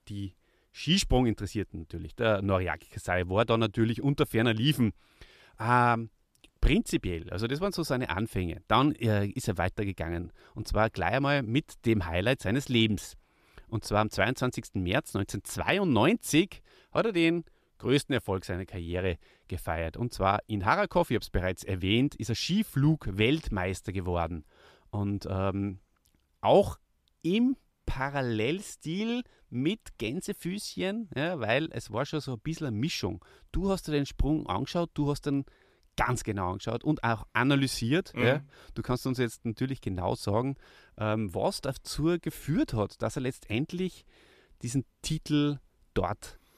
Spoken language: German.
die Skisprung-Interessierten natürlich. Der Noriak Kassai war da natürlich unter ferner Liefen. Ähm, Prinzipiell, also das waren so seine Anfänge. Dann äh, ist er weitergegangen. Und zwar gleich einmal mit dem Highlight seines Lebens. Und zwar am 22. März 1992 hat er den größten Erfolg seiner Karriere gefeiert. Und zwar in Harakov, ich habe es bereits erwähnt, ist er Skiflug-Weltmeister geworden. Und ähm, auch im Parallelstil mit Gänsefüßchen, ja, weil es war schon so ein bisschen eine Mischung. Du hast dir den Sprung angeschaut, du hast dann. Ganz genau angeschaut und auch analysiert. Mhm. Ja. Du kannst uns jetzt natürlich genau sagen, ähm, was dazu geführt hat, dass er letztendlich diesen Titel dort